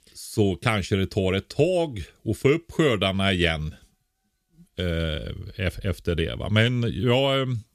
så kanske det tar ett tag att få upp skördarna igen e- efter det. Va? Men ja,